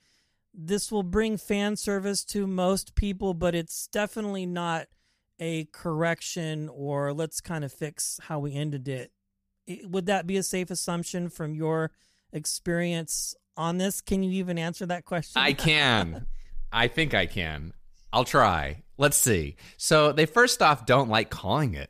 This will bring fan service to most people, but it's definitely not a correction or let's kind of fix how we ended it. Would that be a safe assumption from your experience on this? Can you even answer that question? I can. I think I can. I'll try. Let's see. So, they first off don't like calling